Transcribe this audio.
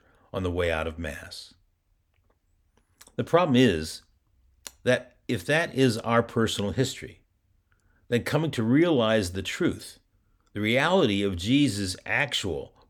on the way out of Mass. The problem is that if that is our personal history, Then coming to realize the truth, the reality of Jesus' actual